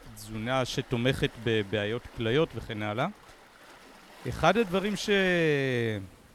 שתומכת בבעיות כליות וכן הלאה. אחד הדברים